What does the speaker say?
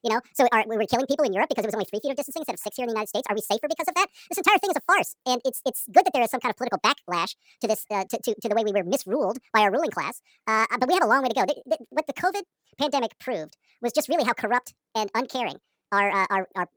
You know, so are, we were killing people in Europe because it was only three feet of distancing instead of six here in the United States. Are we safer because of that? This entire thing is a farce, and it's it's good that there is some kind of political backlash to this uh, to, to to the way we were misruled by our ruling class. Uh, but we have a long way to go. They, they, what the COVID pandemic proved was just really how corrupt and uncaring our, uh, our, our,